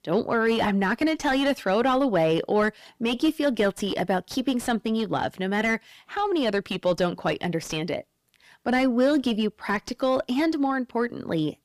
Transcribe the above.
Don't worry, I'm not going to tell you to throw it all away or make you feel guilty about keeping something you love, no matter how many other people don't quite understand it. But I will give you practical and, more importantly,